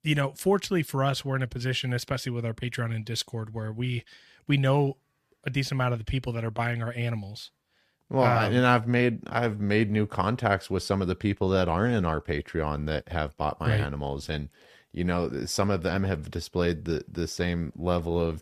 you know fortunately for us we're in a position especially with our patreon and discord where we we know a decent amount of the people that are buying our animals well um, and i've made i've made new contacts with some of the people that aren't in our patreon that have bought my right? animals and you know, some of them have displayed the, the same level of